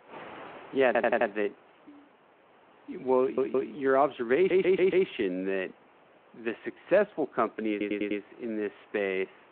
yeah, that, well, your observation that the successful companies in this space,